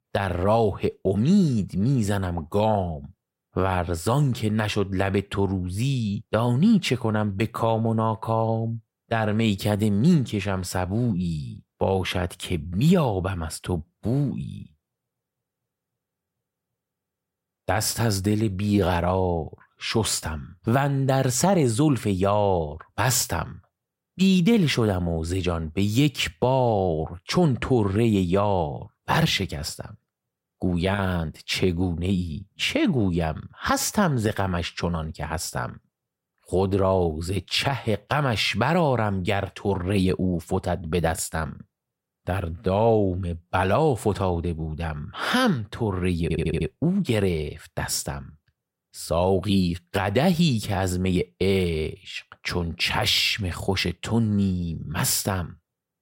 در راه امید میزنم گام ورزان که نشد لب تو روزی دانی چه کنم به کام و ناکام در میکده میکشم سبویی باشد که میابم از تو بویی دست از دل بیقرار شستم و در سر زلف یار بستم بیدل شدم و جان به یک بار چون طره یار برشکستم گویند چگونه ای چه گویم هستم ز غمش چنان که هستم خود را ز چه غمش برارم گر طره او فتد به دستم در دام بلا فتاده بودم هم طره او گرفت دستم ساقی قدهی که از می عشق چون چشم خوش تو مستم